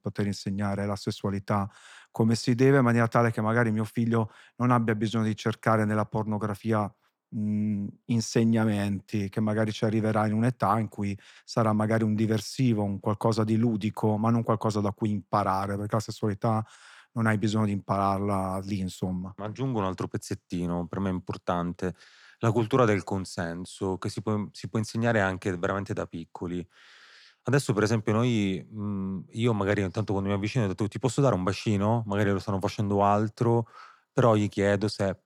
poter insegnare la sessualità come si deve, in maniera tale che magari mio figlio non abbia bisogno di cercare nella pornografia mh, insegnamenti, che magari ci arriverà in un'età in cui sarà magari un diversivo, un qualcosa di ludico, ma non qualcosa da cui imparare, perché la sessualità non hai bisogno di impararla lì, insomma. Ma aggiungo un altro pezzettino per me importante. La cultura del consenso che si può può insegnare anche veramente da piccoli. Adesso, per esempio, noi io magari intanto quando mi avvicino ti posso dare un bacino, magari lo stanno facendo altro, però gli chiedo se